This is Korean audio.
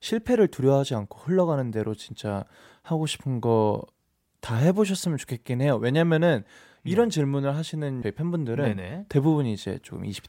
실패를 두려워하지 않고 흘러가는 대로 진짜 하고 싶은 거. 다 해보셨으면 좋겠긴 해요 왜냐면은 이런 네. 질문을 하시는 저희 팬분들은 네네. 대부분이 제좀